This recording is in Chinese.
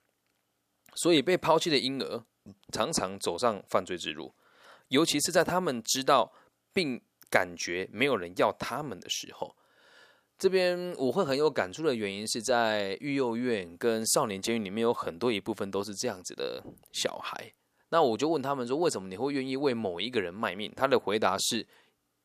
，所以被抛弃的婴儿常常走上犯罪之路，尤其是在他们知道并感觉没有人要他们的时候。这边我会很有感触的原因是在育幼院跟少年监狱里面有很多一部分都是这样子的小孩。那我就问他们说：“为什么你会愿意为某一个人卖命？”他的回答是